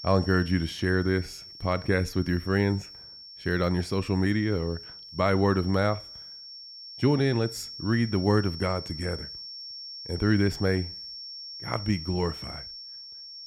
i'll encourage you to share this podcast with your friends share it on your social media or by word of mouth join in let's read the word of god together and through this may god be glorified